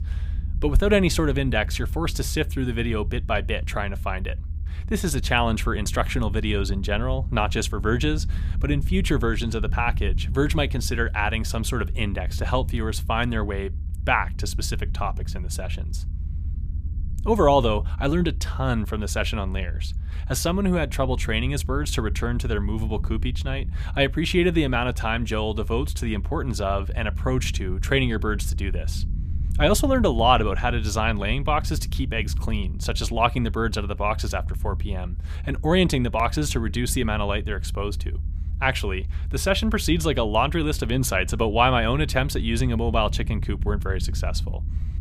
but without any sort of index, you're forced to sift through the video bit by bit trying to find it. This is a challenge for instructional videos in general, not just for Verge's, but in future versions of the package, Verge might consider adding some sort of index to help viewers find their way back to specific topics in the sessions. Overall, though, I learned a ton from the session on layers. As someone who had trouble training his birds to return to their movable coop each night, I appreciated the amount of time Joel devotes to the importance of, and approach to, training your birds to do this. I also learned a lot about how to design laying boxes to keep eggs clean, such as locking the birds out of the boxes after 4pm, and orienting the boxes to reduce the amount of light they're exposed to. Actually, the session proceeds like a laundry list of insights about why my own attempts at using a mobile chicken coop weren't very successful.